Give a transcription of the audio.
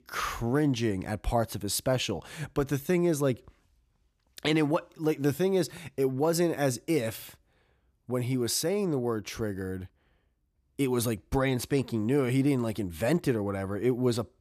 cringing at parts of his special. But the thing is like. And in what like the thing is, it wasn't as if when he was saying the word "triggered," it was like brand spanking new. He didn't like invent it or whatever. It was a,